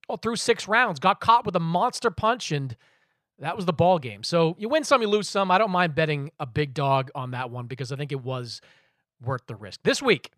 all through six rounds, got caught with a monster punch, and that was the ball game. So you win some, you lose some. I don't mind betting a big dog on that one because I think it was worth the risk. This week,